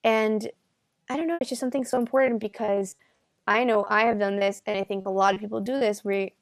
and I don't know, it's just something so important because I know I have done this and I think a lot of people do this where